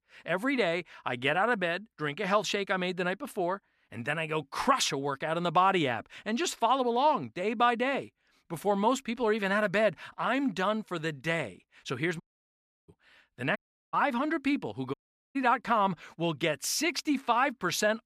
Every day, I get out of bed, drink a health shake I made the night before. And then I go crush a workout in the body app and just follow along day by day. Before most people are even out of bed, I'm done for the day. So here's my the next 500 people who go body.com will get